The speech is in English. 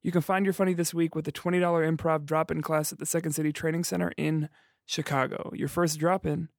you can find your funny this week with a $20 improv drop-in class at the second city training center in chicago your first drop-in